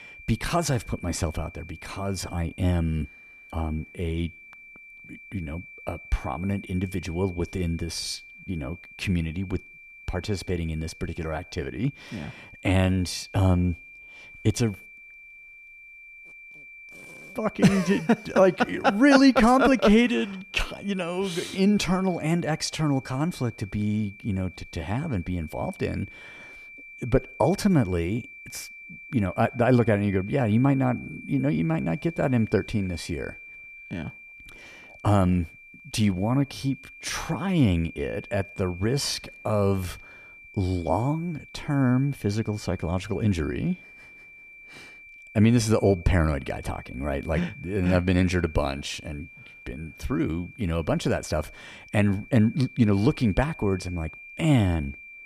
because I've put myself out there because I am, um, a, you know, a prominent individual within this, you know, community with, participating in this particular activity yeah. and um it's a fucking like really complicated you know internal and external conflict to be you know to, to have and be involved in but ultimately it's you know I, I look at it and you go yeah you might not you know you might not get that m13 this year yeah um do you want to keep trying it at the risk of long-term physical psychological injury i mean this is the old paranoid guy talking right like and i've been injured a bunch and been through you know a bunch of that stuff and and you know looking backwards i'm like man